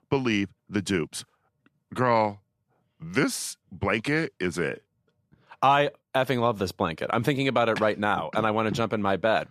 believe the dupes. Girl, this blanket is it. I effing love this blanket. I'm thinking about it right now, and I want to jump in my bed,